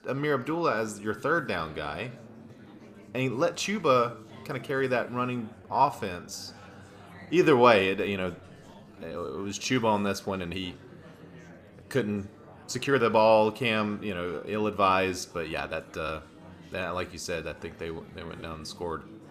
Amir Abdullah as your third down guy, and let Chuba kind of carry that running offense. Either way, it, you know, it was Chuba on this one, and he couldn't secure the ball. Cam, you know, ill advised. But yeah, that uh, that like you said, I think they they went down and scored.